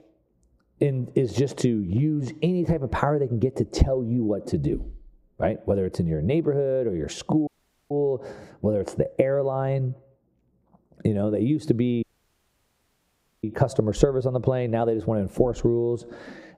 in, is just to use any type of power they can get to tell you what to do right whether it's in your neighborhood or your school whether it's the airline you know they used to be customer service on the plane now they just want to enforce rules